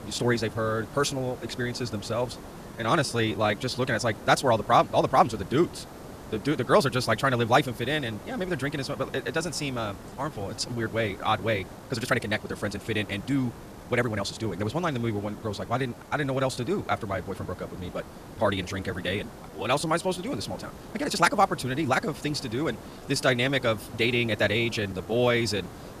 um, stories they've heard, personal experiences themselves. And honestly, like just looking at it, it's like that's where all the problem, all the problems are. The dudes, the du- the girls are just like trying to live life and fit in. And yeah, maybe they're drinking as well, but it, it doesn't seem um, harmful in some weird way, odd way, because they're just trying to connect with their friends and fit in and do what everyone else is doing. There was one line in the movie where one girl was like, "Why well, I didn't I didn't know what else to do after my boyfriend broke up with me? But party and drink every day. And what else am I supposed to do in this small town?" I get it. It's just lack of opportunity, lack of things to do, and this dynamic of dating at that age and the boys and